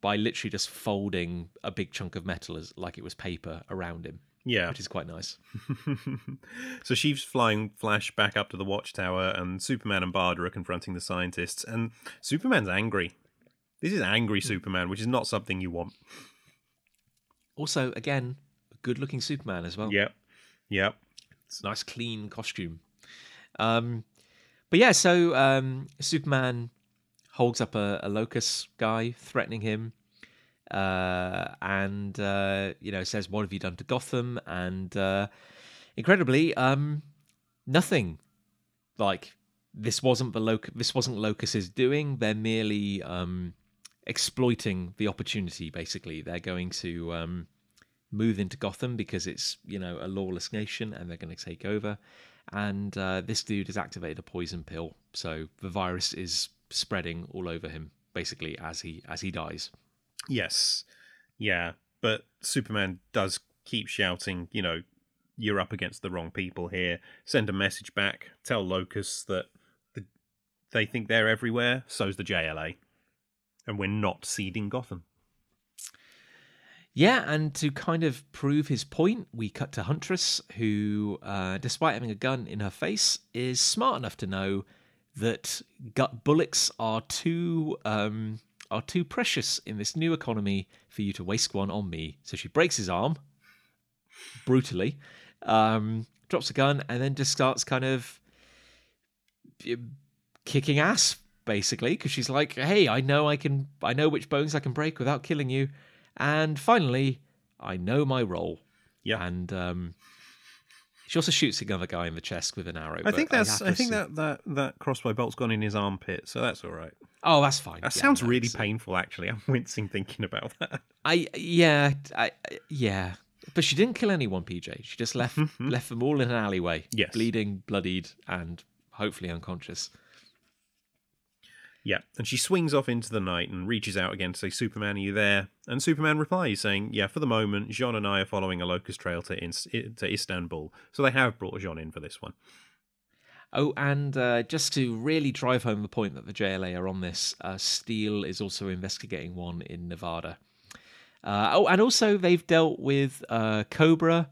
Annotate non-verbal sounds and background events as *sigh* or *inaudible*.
by literally just folding a big chunk of metal as, like it was paper around him. Yeah. Which is quite nice. *laughs* so she's flying Flash back up to the Watchtower, and Superman and Barda are confronting the scientists, and Superman's angry. This is angry Superman, which is not something you want. Also, again, a good-looking Superman as well. Yep. Yep. It's a nice clean costume. Um, but yeah, so um, Superman holds up a, a Locus locust guy threatening him. Uh, and uh, you know, says what have you done to Gotham and uh, incredibly, um, nothing. Like this wasn't the Loc- this wasn't locusts doing. They're merely um, exploiting the opportunity basically they're going to um move into Gotham because it's you know a lawless nation and they're going to take over and uh, this dude has activated a poison pill so the virus is spreading all over him basically as he as he dies yes yeah but Superman does keep shouting you know you're up against the wrong people here send a message back tell locus that the, they think they're everywhere so's the JLA and we're not seeding Gotham. Yeah, and to kind of prove his point, we cut to Huntress, who, uh, despite having a gun in her face, is smart enough to know that gut bullocks are too, um, are too precious in this new economy for you to waste one on me. So she breaks his arm *laughs* brutally, um, drops a gun, and then just starts kind of kicking ass. Basically, because she's like, "Hey, I know I can, I know which bones I can break without killing you," and finally, I know my role. Yeah, and um, she also shoots another guy in the chest with an arrow. I but think that's, I, I think that, that that crossbow bolt's gone in his armpit, so that's all right. Oh, that's fine. That, that sounds yeah, really thanks. painful, actually. I'm wincing thinking about that. I yeah, I yeah, but she didn't kill anyone, PJ. She just left mm-hmm. left them all in an alleyway, yes. bleeding, bloodied, and hopefully unconscious. Yeah, and she swings off into the night and reaches out again to say, "Superman, are you there?" And Superman replies, saying, "Yeah, for the moment, Jean and I are following a locust trail to in- to Istanbul." So they have brought Jean in for this one. Oh, and uh, just to really drive home the point that the JLA are on this, uh, Steele is also investigating one in Nevada. Uh, oh, and also they've dealt with uh, Cobra